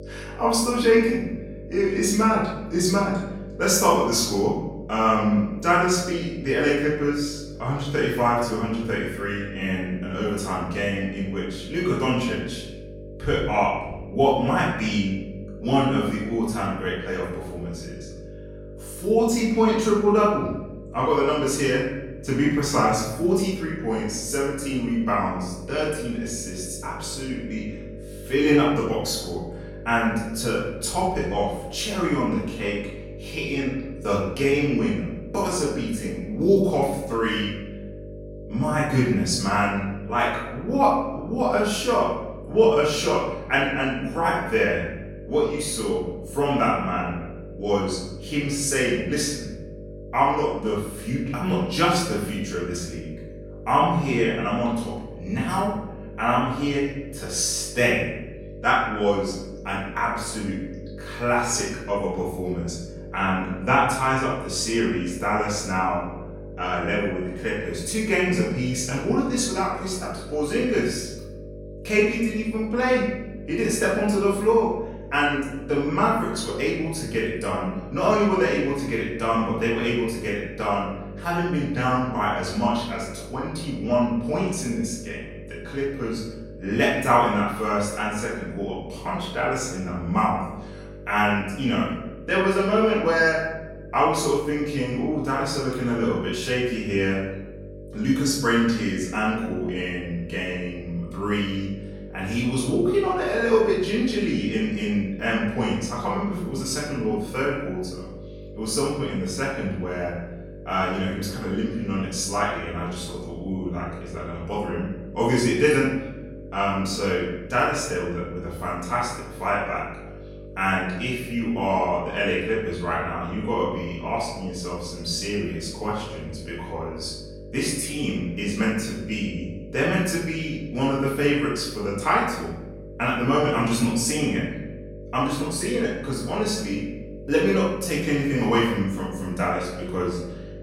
I, I, I'm I, still shaking. It's mad. It's mad. Let's start with the score. Um, Dallas beat the LA Clippers 135 to 133 in an overtime game in which Luka Doncic put up what might be one of the all time great playoff performances. 40. Point triple double. I've got the numbers here to be precise 43 points, 17 rebounds, 13 assists, absolutely filling up the box score and to top it off, cherry on the cake, hitting the game winner. Buzzer beating walk off three. My goodness, man. Like what what a shot. What a shot and and right there what you saw from that man was him saying, "Listen, I'm not the fut- I'm not just the future of this league. I'm here and I'm on top now, and I'm here to stay." That was an absolute classic of a performance, and that ties up the series. Dallas now uh, level with the Clippers, two games apiece, and all of this without Chris Kristaps Porzingis. KP didn't even play. He didn't step onto the floor. And the Mavericks were able to get it done. Not only were they able to get it done, but they were able to get it done having been down by as much as 21 points in this game. The Clippers leapt out in that first and second quarter, punched Dallas in the mouth. And, you know, there was a moment where I was sort of thinking, oh, Dallas are looking a little bit shaky here. Lucas sprained his ankle in game three. And he was walking on it a little bit gingerly in in um, points. I can't remember if it was the second or the third quarter. It was some point in the second where uh, you know, he was kind of limping on it slightly. And I just sort of thought, oh, like, is that gonna bother him? Obviously it didn't. Um, so Dallas there with a with a fantastic fight back. And if you are the LA Clippers right now, you've got to be asking yourself some serious questions because this team is meant to be. They're meant to be one of the favorites for the title. And at the moment, I'm just not seeing it. I'm just not seeing it. Because honestly, let me not take anything away from, from, from Dallas because